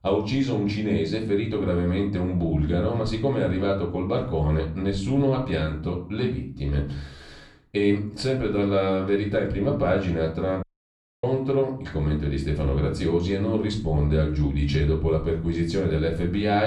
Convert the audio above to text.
ha ucciso un cinese, ferito gravemente un bulgaro, ma siccome è arrivato col barcone nessuno ha pianto le vittime. E sempre dalla verità in prima pagina, Trump scontro, il commento è di Stefano Graziosi, e non risponde al giudice. Dopo la perquisizione